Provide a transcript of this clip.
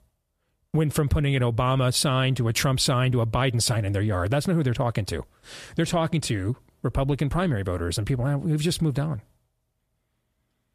went from putting an Obama sign to a Trump sign to a Biden sign in their yard. That's not who they're talking to. They're talking to Republican primary voters and people, ah, we've just moved on.